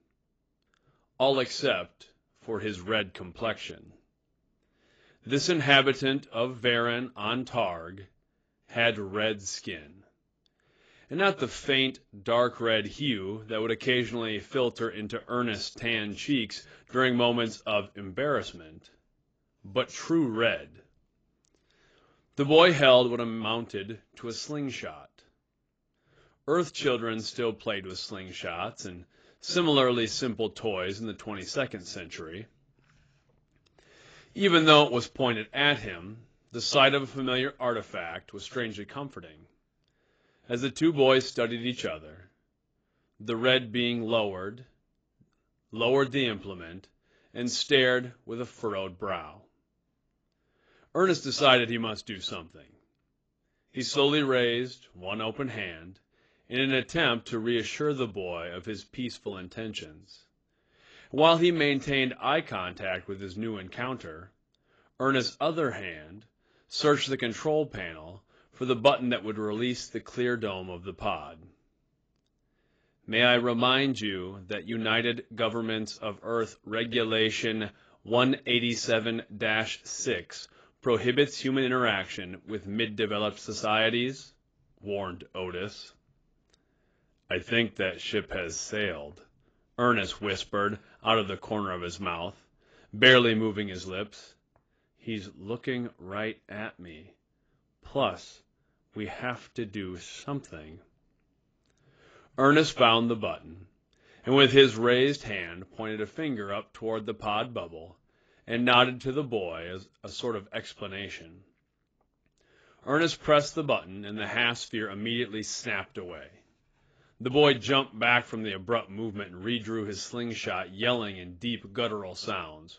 all except for his red complexion this inhabitant of varen on targ had red skin and not the faint dark red hue that would occasionally filter into ernest's tan cheeks during moments of embarrassment but true red the boy held what amounted to a slingshot. Earth children still played with slingshots and similarly simple toys in the 22nd century. Even though it was pointed at him, the sight of a familiar artifact was strangely comforting. As the two boys studied each other, the red being lowered, lowered the implement, and stared with a furrowed brow. Ernest decided he must do something. He slowly raised one open hand in an attempt to reassure the boy of his peaceful intentions. While he maintained eye contact with his new encounter, Ernest's other hand searched the control panel for the button that would release the clear dome of the pod. May I remind you that United Governments of Earth Regulation 187 6. Prohibits human interaction with mid developed societies, warned Otis. I think that ship has sailed, Ernest whispered out of the corner of his mouth, barely moving his lips. He's looking right at me. Plus, we have to do something. Ernest found the button and with his raised hand pointed a finger up toward the pod bubble. And nodded to the boy as a sort of explanation. Ernest pressed the button and the half sphere immediately snapped away. The boy jumped back from the abrupt movement and redrew his slingshot, yelling in deep guttural sounds.